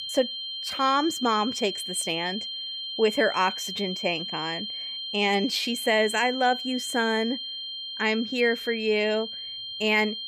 so Tom's mom takes the stand with her oxygen tank on, and she says, I love you, son. I'm here for you. And